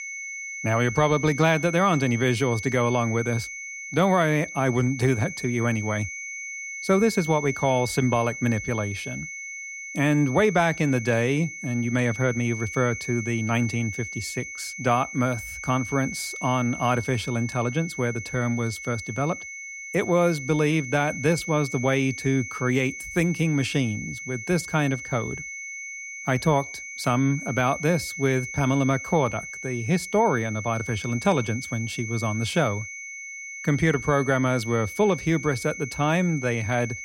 Now you're probably glad that there aren't any visuals to go along with this. Don't worry, I wouldn't do that to you anyway. So, this is what we call symbolic manipulation. And way back in the day, and you may have heard me refer to the 1956 Dartmouth Conference on Artificial Intelligence, where the term was first developed, it was believed that this was the way to create thinking machines with this kind of code. I talked some about this with Pamela McCorduck, the historian of artificial intelligence, when she was on the show. Computer programmers were full of hubris at the time. They had